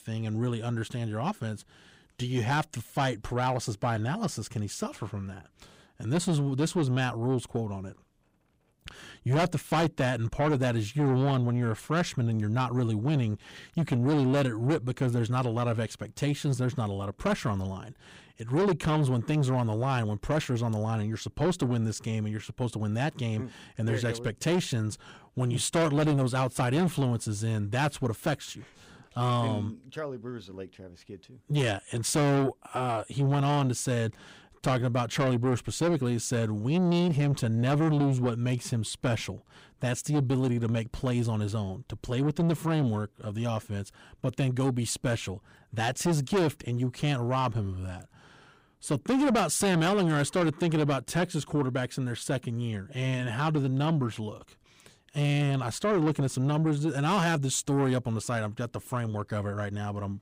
and really understand your offense, do you have to fight paralysis by analysis? Can he suffer from that? And this is this was Matt Rule's quote on it. You have to fight that, and part of that is year one when you're a freshman and you're not really winning. You can really let it rip because there's not a lot of expectations. There's not a lot of pressure on the line. It really comes when things are on the line, when pressure is on the line, and you're supposed to win this game and you're supposed to win that game, mm-hmm. and there's yeah, expectations. When you start letting those outside influences in, that's what affects you. Um, and Charlie Brewer's a late Travis kid too. Yeah, and so uh, he went on to said, talking about Charlie Brewer specifically, he said we need him to never lose what makes him special. That's the ability to make plays on his own, to play within the framework of the offense, but then go be special. That's his gift, and you can't rob him of that. So, thinking about Sam Ellinger, I started thinking about Texas quarterbacks in their second year and how do the numbers look? And I started looking at some numbers, and I'll have this story up on the site. I've got the framework of it right now, but I'm